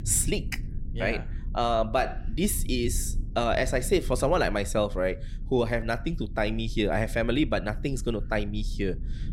sleek, yeah. right? Uh, but this is, uh, as I say, for someone like myself, right, who have nothing to tie me here, I have family, but nothing's going to tie me here.